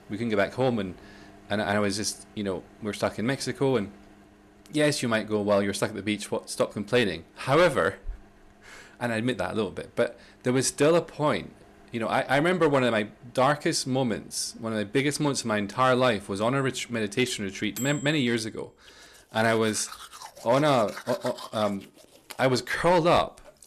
we couldn't get back home and and I was just you know, we're stuck in Mexico and yes, you might go, well, you're stuck at the beach, stop complaining. however, and I admit that a little bit, but there was still a point, you know, I, I remember one of my darkest moments, one of the biggest moments of my entire life was on a rich ret- meditation retreat m- many years ago, and I was on a, uh, um, I was curled up